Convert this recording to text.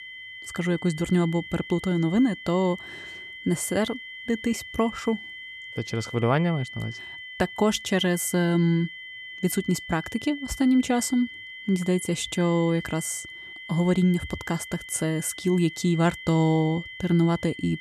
скажу якусь дурню або переплутую новини, то не сердитись, прошу. Це через хвилювання маєш на увазі? Також через. Ем... Відсутність практики останнім часом. Мені здається, що якраз говоріння в подкастах це скіл, який варто тренувати і